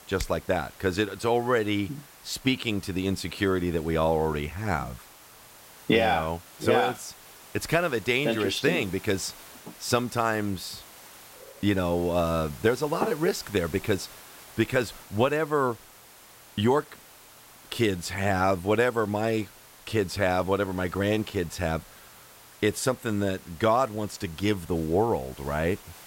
just like that because it, it's already speaking to the insecurity that we all already have. Yeah. You know? So yeah. it's it's kind of a dangerous thing because sometimes you know uh, there's a lot at risk there because because whatever your kids have whatever my kids have whatever my grandkids have it's something that god wants to give the world right